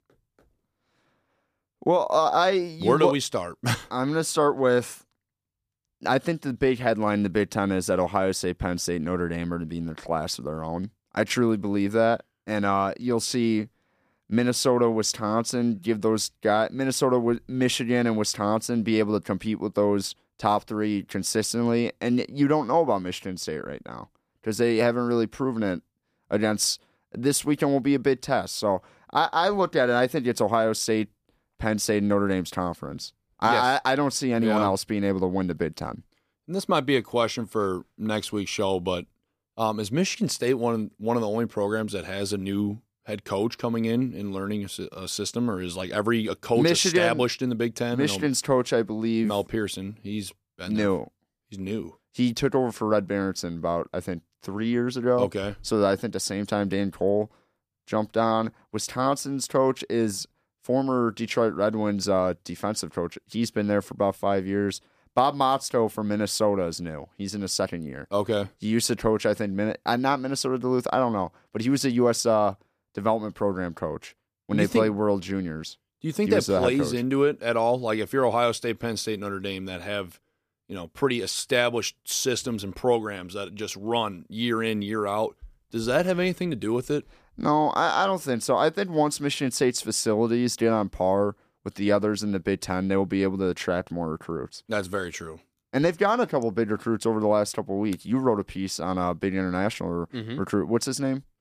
Well, uh, I where do w- we start? I'm going to start with. I think the big headline, the big time, is that Ohio State, Penn State, Notre Dame are to be in the class of their own. I truly believe that, and uh, you'll see Minnesota, Wisconsin give those guys Minnesota, Michigan, and Wisconsin be able to compete with those top three consistently. And you don't know about Michigan State right now because they haven't really proven it against. This weekend will be a big test. So I, I looked at it. I think it's Ohio State, Penn State, and Notre Dame's conference. I, yes. I, I don't see anyone yeah. else being able to win the Big Ten. And this might be a question for next week's show, but um, is Michigan State one, one of the only programs that has a new head coach coming in and learning a system, or is like every a coach Michigan, established in the Big Ten? Michigan's I know, coach, I believe, Mel Pearson, he's been new. There. He's new. He took over for Red Baronson about, I think, Three years ago. Okay. So that I think the same time Dan Cole jumped on. Wisconsin's coach is former Detroit Red Wings uh, defensive coach. He's been there for about five years. Bob Motzko from Minnesota is new. He's in his second year. Okay. He used to coach, I think, Min- not Minnesota Duluth. I don't know. But he was a U.S. Uh, development program coach when they think, play World Juniors. Do you think he that, that plays into it at all? Like if you're Ohio State, Penn State, Notre Dame that have. You know, pretty established systems and programs that just run year in, year out. Does that have anything to do with it? No, I, I don't think so. I think once Michigan State's facilities get on par with the others in the Big Ten, they will be able to attract more recruits. That's very true. And they've gotten a couple of big recruits over the last couple of weeks. You wrote a piece on a big international mm-hmm. recruit. What's his name?